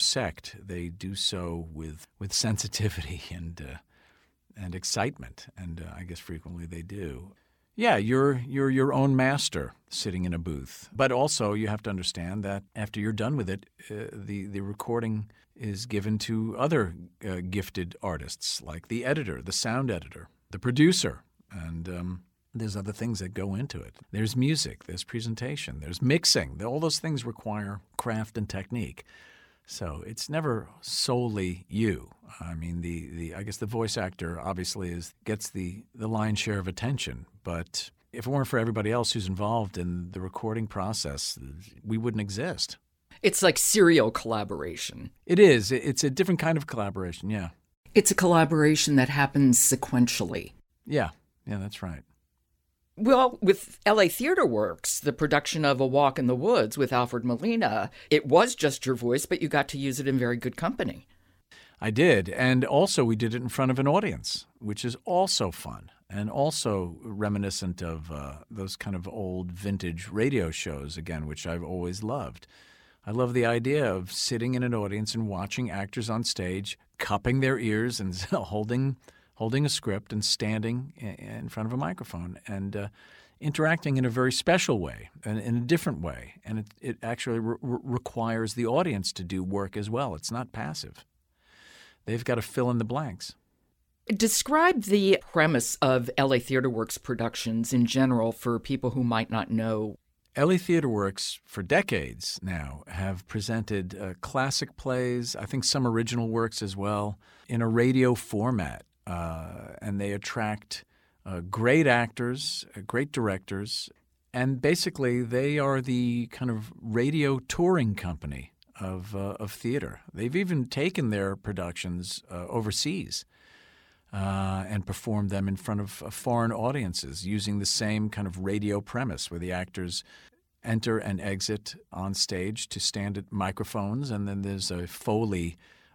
they do so with with sensitivity and uh, and excitement, and uh, I guess frequently they do. Yeah, you're you're your own master sitting in a booth, but also you have to understand that after you're done with it, uh, the the recording is given to other uh, gifted artists, like the editor, the sound editor, the producer, and. Um, there's other things that go into it. There's music, there's presentation, there's mixing. all those things require craft and technique. So it's never solely you. I mean the, the I guess the voice actor obviously is gets the the lion's share of attention. but if it weren't for everybody else who's involved in the recording process, we wouldn't exist. It's like serial collaboration it is It's a different kind of collaboration, yeah. It's a collaboration that happens sequentially. yeah, yeah, that's right. Well, with LA Theater Works, the production of A Walk in the Woods with Alfred Molina, it was just your voice, but you got to use it in very good company. I did. And also, we did it in front of an audience, which is also fun and also reminiscent of uh, those kind of old vintage radio shows, again, which I've always loved. I love the idea of sitting in an audience and watching actors on stage cupping their ears and holding. Holding a script and standing in front of a microphone and uh, interacting in a very special way and in a different way, and it, it actually re- requires the audience to do work as well. It's not passive; they've got to fill in the blanks. Describe the premise of La Theatre Works productions in general for people who might not know. La Theatre Works, for decades now, have presented uh, classic plays. I think some original works as well in a radio format. Uh, and they attract uh, great actors, uh, great directors, and basically they are the kind of radio touring company of, uh, of theater. They've even taken their productions uh, overseas uh, and performed them in front of foreign audiences using the same kind of radio premise where the actors enter and exit on stage to stand at microphones, and then there's a Foley.